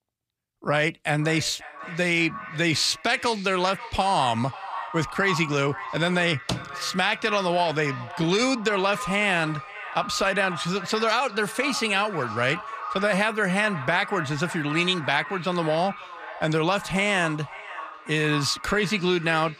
right? And they they they speckled their left palm with crazy glue, and then they smacked it on the wall. They glued their left hand. Upside down, so they're out. They're facing outward, right? So they have their hand backwards, as if you're leaning backwards on the wall, and their left hand is crazy glued now